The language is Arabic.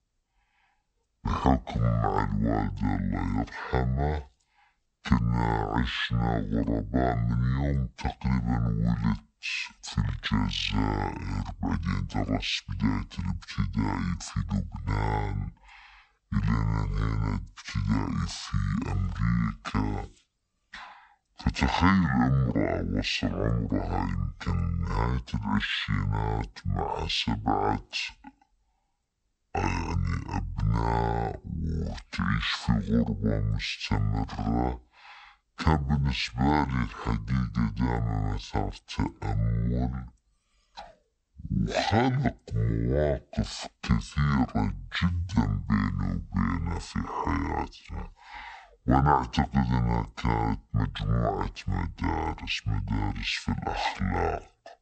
بحكم مع الوالدة الله يرحمه كنا عشنا غرباء من يوم تقريبا ولدت في الجزائر بعدين درست بدايه الابتدائي في لبنان إلى أن انهينا الابتدائي في امريكا فتخيل امراه وصل عمرها يمكن نهايه العشرينات معها سبعه يعني أبناء وتعيش في غربة مستمرة كان بالنسبة لي الحقيقة دائما مثار تأمل وخلق مواقف كثيرة جدا بيني وبينها في حياتنا وأنا أعتقد أنها كانت مجموعة مدارس مدارس في الأخلاق